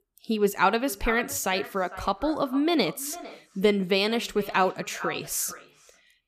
He was out of his parents' sight for a couple of minutes, then vanished without a trace.